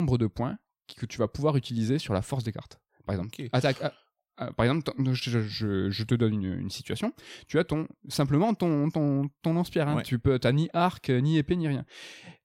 de points que tu vas pouvoir utiliser sur la force des cartes. Par exemple, okay. attaque, par exemple, je, je, je te donne une, une situation. Tu as ton, simplement ton ton ton lance-pierre. Hein. Ouais. Tu peux t'as ni arc ni épée ni rien.